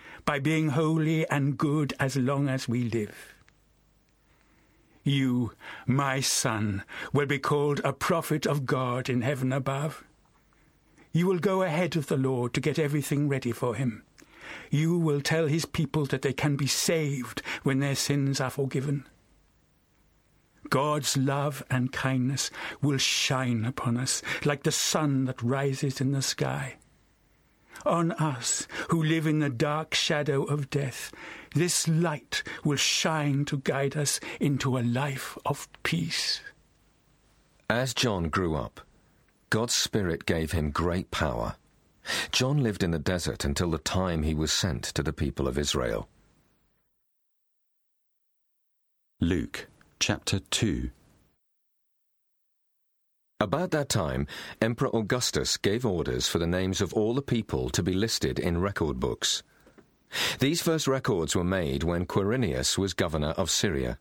by being holy and good as long as we live. You, my son, will be called a prophet of God in heaven above. You will go ahead of the Lord to get everything ready for him. You will tell his people that they can be saved when their sins are forgiven. God's love and kindness will shine upon us like the sun that rises in the sky. On us who live in the dark shadow of death, this light will shine to guide us into a life of peace. As John grew up, God's Spirit gave him great power. John lived in the desert until the time he was sent to the people of Israel. Luke chapter 2. About that time, Emperor Augustus gave orders for the names of all the people to be listed in record books. These first records were made when Quirinius was governor of Syria